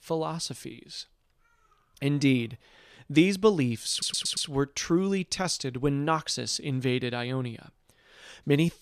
philosophies? Indeed, these beliefs were truly tested when Noxus invaded Ionia. Many